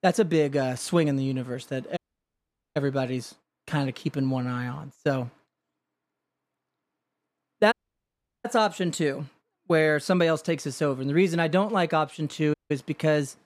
that's a big uh, swing in the universe that everybody's Kind of keeping one eye on. So that's option two where somebody else takes us over. And the reason I don't like option two is because